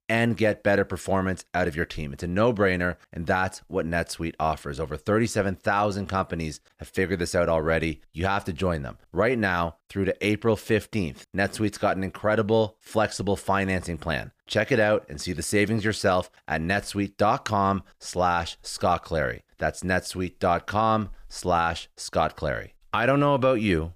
and get better performance out of your team. It's a no-brainer, and that's what NetSuite offers. Over 37,000 companies have figured this out already. You have to join them. Right now, through to April 15th, NetSuite's got an incredible, flexible financing plan. Check it out and see the savings yourself at netsuite.com slash Clary. That's netsuite.com slash Clary. I don't know about you,